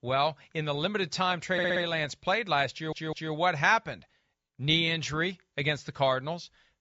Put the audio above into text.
Well, in the limited time Trey Lance played last year, what happened? Knee injury against the Cardinals,